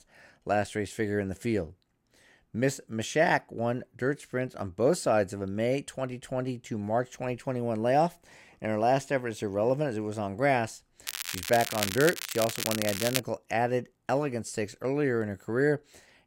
last race figure in the field. Miss Meshack won dirt sprints on both sides of a May 2020 to March 2021 layoff, and her last effort is irrelevant as it was on grass. She's back on dirt. She also won the identical added elegance stakes earlier in her career